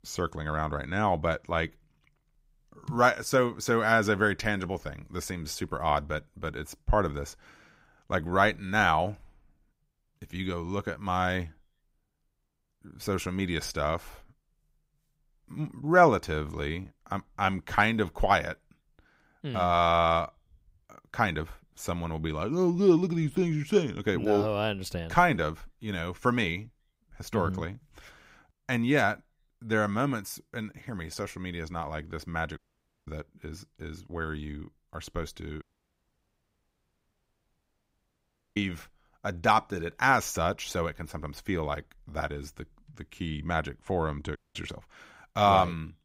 circling around right now but like right so so as a very tangible thing this seems super odd but but it's part of this like right now if you go look at my social media stuff relatively I'm I'm kind of quiet mm. uh Kind of, someone will be like, "Oh, look, look at these things you're saying." Okay, no, well, I understand. Kind of, you know, for me, historically, mm-hmm. and yet there are moments. And hear me: social media is not like this magic that is is where you are supposed to we've adopted it as such, so it can sometimes feel like that is the the key magic forum to express yourself. Um,